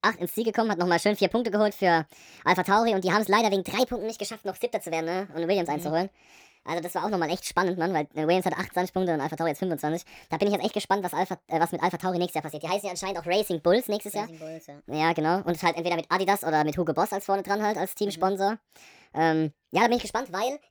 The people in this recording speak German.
8 ins Ziel gekommen, hat nochmal schön vier Punkte geholt für Alpha Tauri. Und die haben es leider wegen drei Punkten nicht geschafft, noch Siebter zu werden ne? und Williams mhm. einzuholen. Also das war auch nochmal echt spannend, Mann, weil Williams hatte 28 Punkte und Alpha Tauri jetzt 25. Da bin ich jetzt echt gespannt, was Alpha, äh, was mit Alpha Tauri nächstes Jahr passiert. Die heißen ja anscheinend auch Racing Bulls nächstes Racing Jahr. Racing Bulls, ja. Ja, genau. Und halt entweder mit Adidas oder mit Hugo Boss als vorne dran halt als Teamsponsor. Mhm. Ähm, ja, da bin ich gespannt, weil